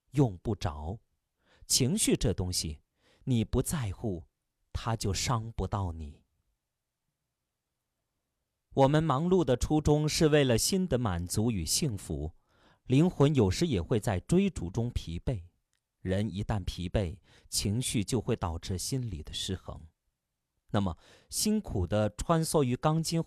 用不着。情绪这东西，你不在乎。他就伤不到你。我们忙碌的初衷是为了心的满足与幸福，灵魂有时也会在追逐中疲惫。人一旦疲惫，情绪就会导致心理的失衡。那么，辛苦的穿梭于钢筋